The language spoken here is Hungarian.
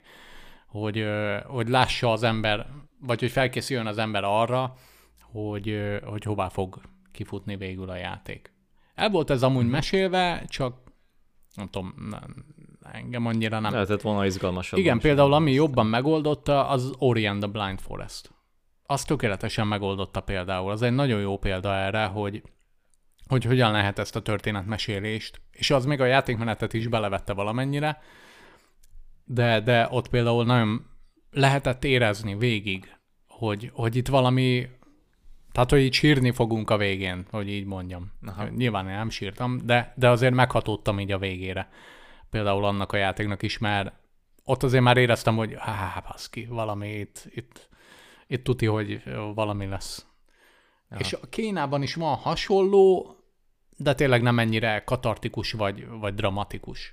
hogy, hogy lássa az ember, vagy hogy felkészüljön az ember arra, hogy, hogy hová fog kifutni végül a játék. El volt ez amúgy mm-hmm. mesélve, csak nem tudom, nem, engem annyira nem. Lehetett volna izgalmasabb. Igen, például nem ami nem jobban nem megoldotta, az Orient the Blind Forest. Azt tökéletesen megoldotta például. Az egy nagyon jó példa erre, hogy, hogy hogyan lehet ezt a történetmesélést. És az még a játékmenetet is belevette valamennyire, de, de ott például nagyon lehetett érezni végig, hogy, hogy itt valami, tehát, hogy így sírni fogunk a végén, hogy így mondjam. Aha. Nyilván én nem sírtam, de, de azért meghatódtam így a végére. Például annak a játéknak is, mert ott azért már éreztem, hogy ha ha ki, valami itt, itt, itt, tuti, hogy valami lesz. Aha. És a Kínában is van hasonló, de tényleg nem ennyire katartikus vagy, vagy dramatikus.